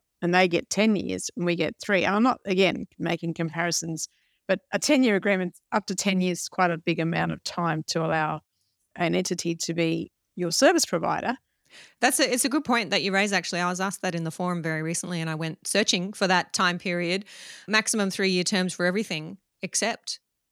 And they get ten years, and we get three. And I'm not again making comparisons, but a ten-year agreement up to ten years is quite a big amount of time to allow an entity to be your service provider. That's a, it's a good point that you raise. Actually, I was asked that in the forum very recently, and I went searching for that time period. Maximum three-year terms for everything, except